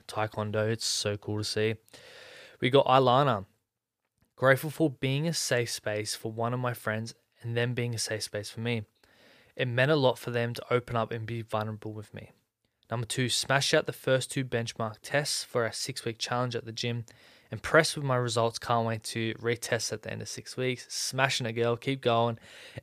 taekwondo. It's so cool to see. We got Ilana. Grateful for being a safe space for one of my friends and them being a safe space for me. It meant a lot for them to open up and be vulnerable with me. Number two, smash out the first two benchmark tests for our six week challenge at the gym. Impressed with my results, can't wait to retest at the end of six weeks. Smashing it, girl, keep going.